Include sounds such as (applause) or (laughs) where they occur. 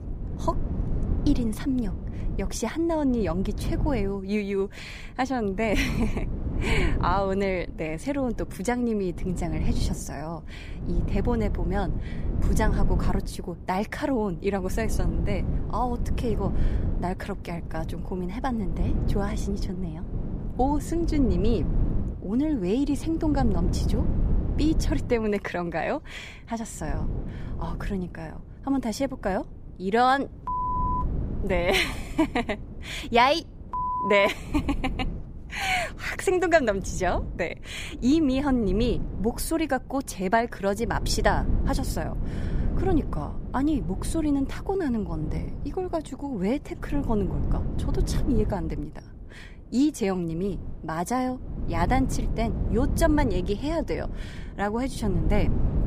헉! 1인 3역. 역시 한나 언니 연기 최고예요. 유유 하셨는데 (laughs) 아, 오늘 네. 새로운 또 부장님이 등장을 해 주셨어요. 이 대본에 보면 부장하고 가로치고 날카로운이라고 써있었는데 아 어떻게 이거 날카롭게 할까 좀 고민해봤는데 좋아하시니 좋네요. 오승준님이 오늘 왜 이리 생동감 넘치죠? 삐처리 때문에 그런가요? 하셨어요. 아 그러니까요. 한번 다시 해볼까요? 이런 네 (laughs) 야이 네 (laughs) 학생 동감 넘치죠. 네. 이미헌 님이 목소리 갖고 제발 그러지 맙시다 하셨어요. 그러니까 아니, 목소리는 타고나는 건데 이걸 가지고 왜 태클을 거는 걸까? 저도 참 이해가 안 됩니다. 이재영 님이 맞아요. 야단칠 땐 요점만 얘기해야 돼요. 라고 해 주셨는데